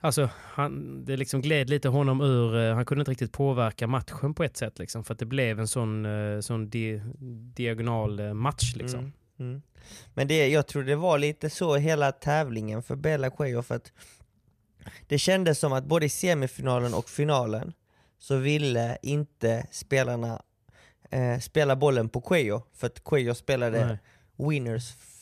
alltså han, det liksom gled lite honom ur, han kunde inte riktigt påverka matchen på ett sätt liksom för att det blev en sån, eh, sån di- diagonal match liksom. mm. Mm. Men det, jag tror det var lite så hela tävlingen för Bella Cheo för att det kändes som att både semifinalen och finalen så ville inte spelarna eh, spela bollen på Kuejo för att Cuello spelade Nej. winners